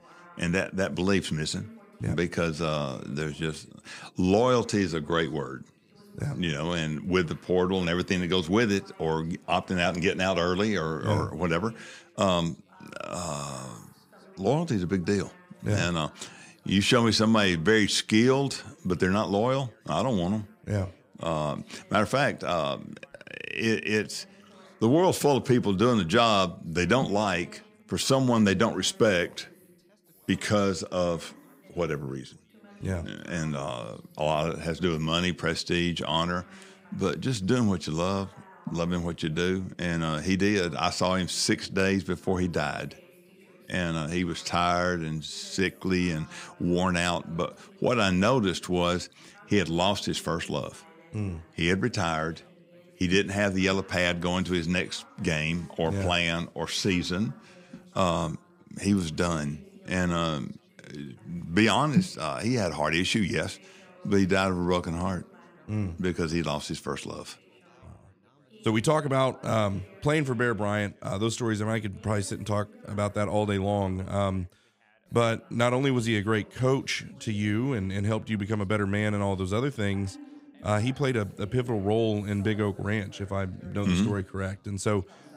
and that that belief's missing yeah. because uh, there's just loyalty is a great word yeah. you know and with the portal and everything that goes with it or opting out and getting out early or, yeah. or whatever um, uh, loyalty is a big deal yeah. and uh, you show me somebody very skilled but they're not loyal i don't want them yeah um, matter of fact, uh, it, it's the world's full of people doing the job they don't like for someone they don't respect because of whatever reason. Yeah. And uh, a lot of it has to do with money, prestige, honor, but just doing what you love, loving what you do. And uh, he did. I saw him six days before he died, and uh, he was tired and sickly and worn out. But what I noticed was he had lost his first love. Mm. He had retired. He didn't have the yellow pad going to his next game or yeah. plan or season. Um, he was done. And uh, be honest, mm. uh, he had a heart issue, yes, but he died of a broken heart mm. because he lost his first love. Wow. So we talk about um, playing for Bear Bryant, uh, those stories, and I could probably sit and talk about that all day long. Um, but not only was he a great coach to you and, and helped you become a better man and all those other things. Uh, he played a, a pivotal role in Big Oak Ranch, if I know the story mm-hmm. correct. And so,